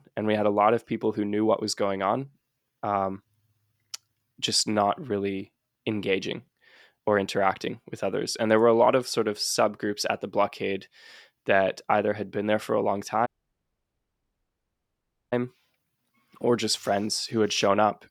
And we had a lot of people who knew what was going on, um, just not really engaging. Or interacting with others, and there were a lot of sort of subgroups at the blockade that either had been there for a long time, or just friends who had shown up